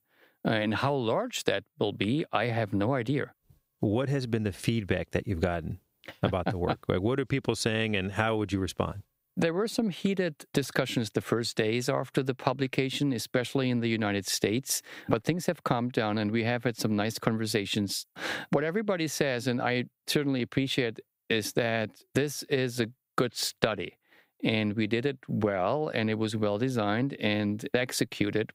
And how large that will be, I have no idea. What has been the feedback that you've gotten? About the work? What are people saying and how would you respond? There were some heated discussions the first days after the publication, especially in the United States, but things have calmed down and we have had some nice conversations. What everybody says, and I certainly appreciate, is that this is a good study and we did it well and it was well designed and executed,